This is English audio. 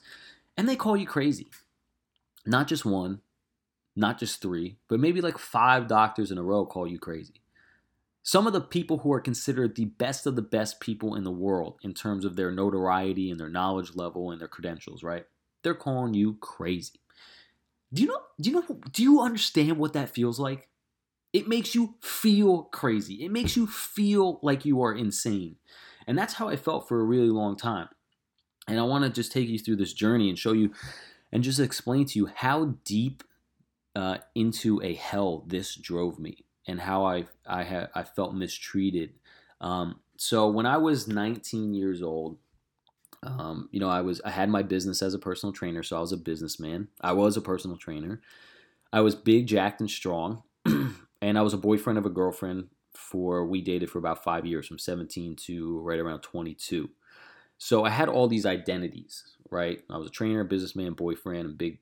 And they call you crazy. Not just one, not just 3, but maybe like 5 doctors in a row call you crazy. Some of the people who are considered the best of the best people in the world in terms of their notoriety and their knowledge level and their credentials right they're calling you crazy do you know do you know do you understand what that feels like it makes you feel crazy it makes you feel like you are insane and that's how I felt for a really long time and I want to just take you through this journey and show you and just explain to you how deep uh, into a hell this drove me. And how I had I, I felt mistreated. Um, so when I was 19 years old, um, you know I was I had my business as a personal trainer. So I was a businessman. I was a personal trainer. I was big, jacked, and strong. and I was a boyfriend of a girlfriend for we dated for about five years, from 17 to right around 22. So I had all these identities, right? I was a trainer, businessman, boyfriend, a big